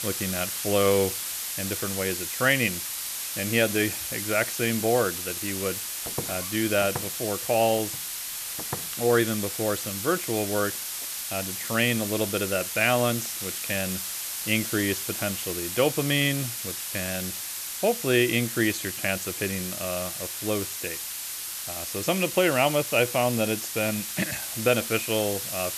looking at flow and different ways of training. And he had the exact same board that he would uh, do that before calls or even before some virtual work. Uh, to train a little bit of that balance which can increase potentially dopamine which can hopefully increase your chance of hitting uh, a flow state uh, so something to play around with i found that it's been beneficial uh,